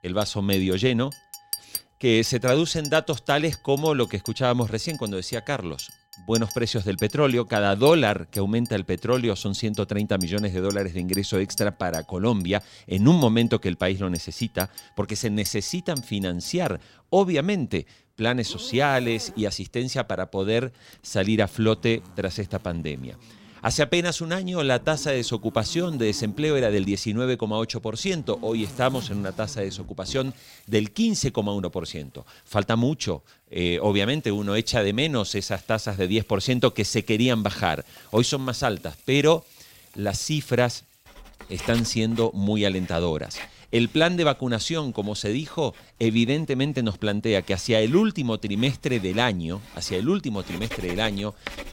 el vaso medio lleno, que se traducen datos tales como lo que escuchábamos recién cuando decía Carlos, buenos precios del petróleo, cada dólar que aumenta el petróleo son 130 millones de dólares de ingreso extra para Colombia en un momento que el país lo necesita, porque se necesitan financiar, obviamente, planes sociales y asistencia para poder salir a flote tras esta pandemia. Hace apenas un año la tasa de desocupación de desempleo era del 19,8%, hoy estamos en una tasa de desocupación del 15,1%. Falta mucho, eh, obviamente uno echa de menos esas tasas de 10% que se querían bajar, hoy son más altas, pero las cifras están siendo muy alentadoras. El plan de vacunación, como se dijo, evidentemente nos plantea que hacia el último trimestre del año, hacia el último trimestre del año,